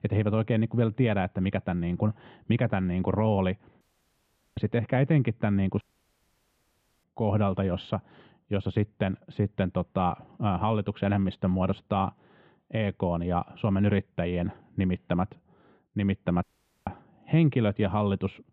he eivät oikein niin kuin vielä tiedä, että mikä tämän, niin kuin, mikä tämän niin kuin rooli, Ja sitten ehkä etenkin tämän niin kuin kohdalta, jossa jossa sitten, sitten tota, hallituksen enemmistö muodostaa, EK ja Suomen yrittäjien nimittämät, nimittämät henkilöt ja hallitus